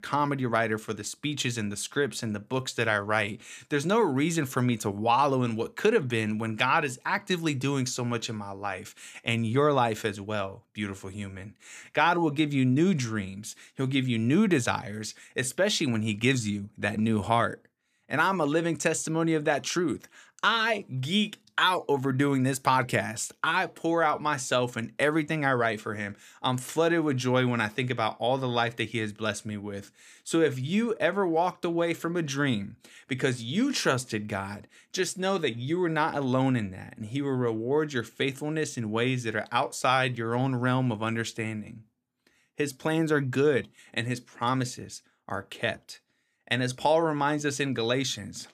comedy writer for the speeches and the scripts and the books that I write. There's no reason for me to wallow in what could have been when God is actively doing so much in my life and your life as well, beautiful human. God will give you new dreams, He'll give you new desires, especially when He gives you that new heart. And I'm a living testimony of that truth. I geek out over doing this podcast. I pour out myself and everything I write for him. I'm flooded with joy when I think about all the life that he has blessed me with. So if you ever walked away from a dream because you trusted God, just know that you were not alone in that. And he will reward your faithfulness in ways that are outside your own realm of understanding. His plans are good and his promises are kept. And as Paul reminds us in Galatians,